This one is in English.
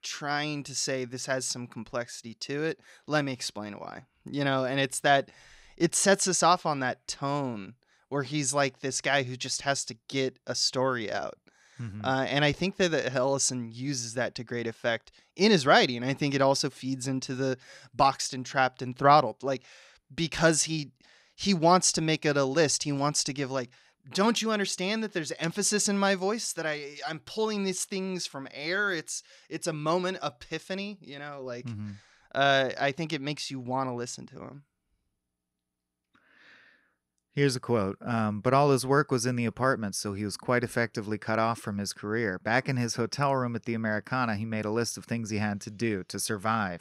trying to say this has some complexity to it. Let me explain why, you know? And it's that, it sets us off on that tone where he's like this guy who just has to get a story out. Uh, and I think that Ellison uses that to great effect in his writing, and I think it also feeds into the boxed and trapped and throttled. Like because he he wants to make it a list, he wants to give like, don't you understand that there's emphasis in my voice that I I'm pulling these things from air? It's it's a moment epiphany, you know. Like mm-hmm. uh, I think it makes you want to listen to him here's a quote um, but all his work was in the apartment so he was quite effectively cut off from his career back in his hotel room at the americana he made a list of things he had to do to